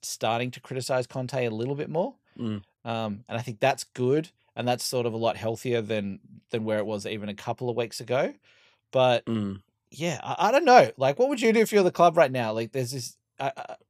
starting to criticize Conte a little bit more, mm. um, and I think that's good and that's sort of a lot healthier than than where it was even a couple of weeks ago. But mm. yeah, I, I don't know. Like, what would you do if you're the club right now? Like, there's this. Uh, uh,